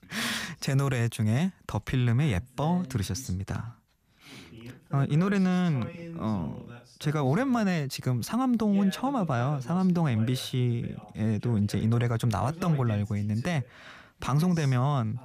제 노래 중에 더 필름의 예뻐 들으셨습니다. 어, 이 노래는, 어, 제가 오랜만에 지금 상암동은 처음 와봐요. 상암동 MBC에도 이제 이 노래가 좀 나왔던 걸로 알고 있는데, 방송되면